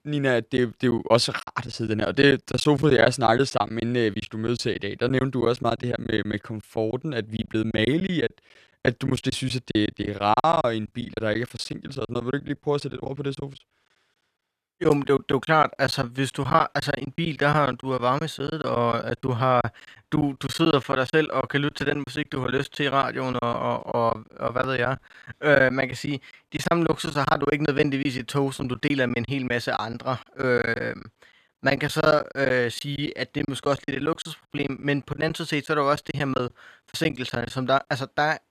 Nina, at det, det, er jo også rart at sidde den her. Og det, da Sofus og jeg snakkede sammen, inden hvis du mødte til i dag, der nævnte du også meget det her med, med komforten, at vi er blevet malige, at, at du måske synes, at det, det er rarere i en bil, og der ikke er forsinkelser og sådan noget. Vil du ikke lige prøve at sætte lidt ord på det, Sofus? Jo, men det er jo, det er jo klart, altså hvis du har altså en bil, der har du har varme med i og at du har, du, du sidder for dig selv og kan lytte til den musik, du har lyst til i radioen og, og, og, og hvad ved jeg øh, man kan sige de samme så har du ikke nødvendigvis i et tog som du deler med en hel masse andre øh, man kan så øh, sige, at det er måske også lidt et luksusproblem men på den anden side, så er der jo også det her med forsinkelserne, som der, altså der